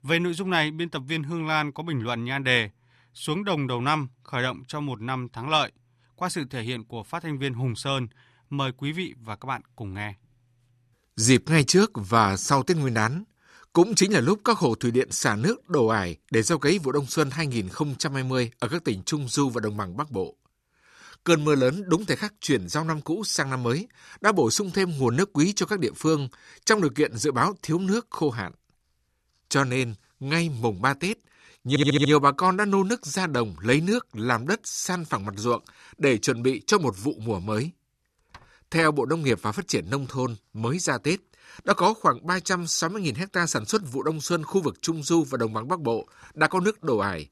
Về nội dung này, biên tập viên Hương Lan có bình luận nhan đề xuống đồng đầu năm khởi động cho một năm thắng lợi qua sự thể hiện của phát thanh viên Hùng Sơn. Mời quý vị và các bạn cùng nghe. Dịp ngay trước và sau Tết Nguyên đán, cũng chính là lúc các hồ thủy điện xả nước đổ ải để gieo cấy vụ đông xuân 2020 ở các tỉnh Trung Du và Đồng bằng Bắc Bộ. Cơn mưa lớn đúng thời khắc chuyển giao năm cũ sang năm mới đã bổ sung thêm nguồn nước quý cho các địa phương trong điều kiện dự báo thiếu nước khô hạn. Cho nên, ngay mùng 3 Tết, nhiều bà con đã nô nức ra đồng lấy nước làm đất san phẳng mặt ruộng để chuẩn bị cho một vụ mùa mới. Theo Bộ Nông nghiệp và Phát triển nông thôn mới ra Tết, đã có khoảng 360.000 ha sản xuất vụ đông xuân khu vực Trung du và đồng bằng Bắc Bộ đã có nước đổ ải,